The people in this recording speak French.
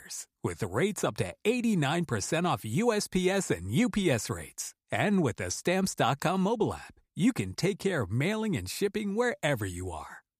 With rates up to 89% off USPS and UPS rates. And with the Stamps.com mobile app, you can take care of mailing and shipping wherever you are.